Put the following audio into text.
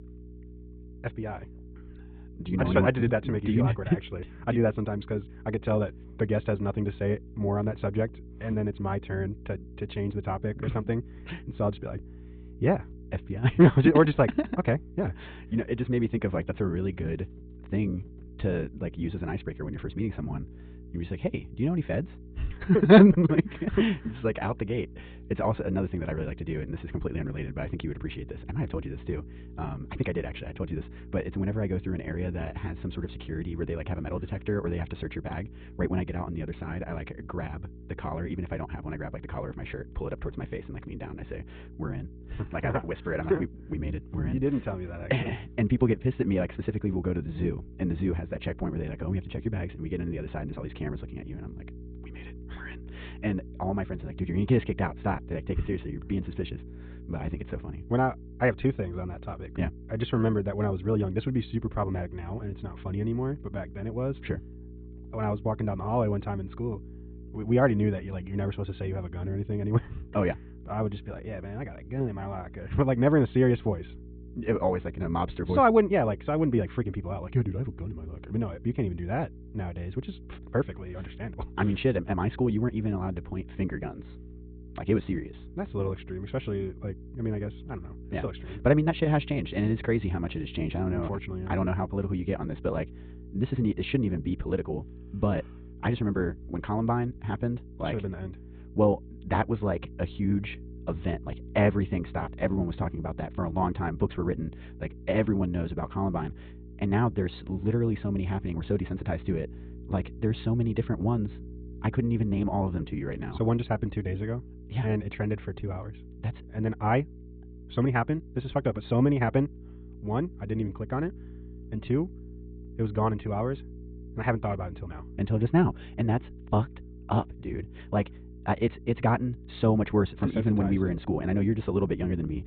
FBI. Do you know? I just did that to make you feel awkward. Actually, I do that sometimes because I could tell that the guest has nothing to say more on that subject, and then it's my turn to to change the topic or something. And so I'll just be like, "Yeah, FBI," or just like, "Okay, yeah." You know, it just made me think of like that's a really good. Thing to like use as an icebreaker when you're first meeting someone, you're just like, Hey, do you know any feds? And like, just like out the gate. It's also another thing that I really like to do, and this is completely unrelated, but I think you would appreciate this. I might have told you this too. Um, I think I did actually. I told you this, but it's whenever I go through an area that has some sort of security where they like have a metal detector or they have to search your bag. Right when I get out on the other side, I like grab the collar, even if I don't have one. I grab like the collar of my shirt, pull it up towards my face, and like lean down. and I say, "We're in." like I like whisper it. I'm like, "We we made it. We're in." You didn't tell me that actually. and people get pissed at me. Like specifically, we'll go to the zoo. And the zoo has that checkpoint where they are like, Oh, we have to check your bags and we get into the other side and there's all these cameras looking at you and I'm like, We made it. We're in. And all my friends are like, dude, you're gonna get us kicked out. Stop. They're like, Take it seriously, you're being suspicious. But I think it's so funny. When I I have two things on that topic. Yeah. I just remembered that when I was really young, this would be super problematic now and it's not funny anymore. But back then it was. Sure. When I was walking down the hallway one time in school, we already knew that you like you're never supposed to say you have a gun or anything anyway. Oh yeah, but I would just be like, yeah, man, I got a gun in my locker, but like never in a serious voice. It was always like in a mobster voice. So I wouldn't, yeah, like so I wouldn't be like freaking people out, like yeah, dude, I have a gun in my locker. But no, you can't even do that nowadays, which is perfectly understandable. I mean, shit, at my school, you weren't even allowed to point finger guns. Like it was serious. That's a little extreme, especially like. I mean, I guess. I don't know. It's yeah. still extreme. But I mean, that shit has changed, and it is crazy how much it has changed. I don't know. Unfortunately, yeah. I don't know how political you get on this, but like this isn't it shouldn't even be political, but I just remember when Columbine happened, it like should have been the end. Well, that was like a huge event. Like everything stopped. Everyone was talking about that for a long time. Books were written. Like everyone knows about Columbine and now there's literally so many happening we're so desensitized to it like there's so many different ones i couldn't even name all of them to you right now so one just happened 2 days ago yeah and it trended for 2 hours that's and then i so many happen this is fucked up but so many happen one i didn't even click on it and two it was gone in 2 hours and i haven't thought about it until now until just now and that's fucked up dude like uh, it's it's gotten so much worse from even when we were in school and i know you're just a little bit younger than me